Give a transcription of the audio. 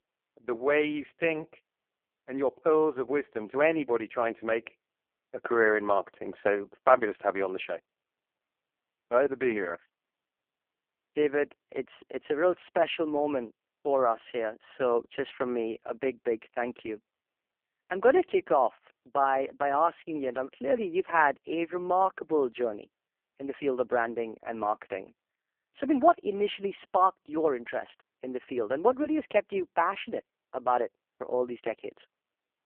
the way you think, and your pearls of wisdom to anybody trying to make a career in marketing. So fabulous to have you on the show. Glad to be here. David, it's it's a real special moment for us here. So just from me, a big, big thank you. I'm going to kick off by by asking you and i clearly you've had a remarkable journey in the field of branding and marketing. So I mean what initially sparked your interest in the field and what really has kept you passionate about it for all these decades?